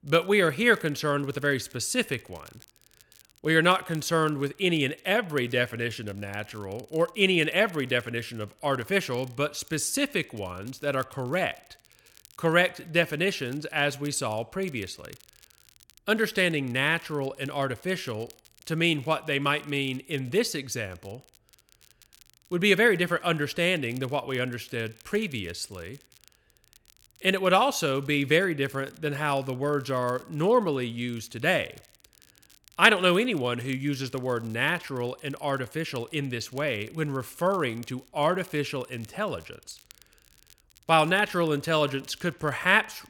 but we are here concerned with a very specific one. We are not concerned with any and every definition of natural or any and every definition of artificial, but specific ones that are correct. Correct definitions as we saw previously. Understanding natural and artificial. To mean what they might mean in this example would be a very different understanding than what we understood previously, and it would also be very different than how the words are normally used today. I don't know anyone who uses the word natural and artificial in this way when referring to artificial intelligence. While natural intelligence could perhaps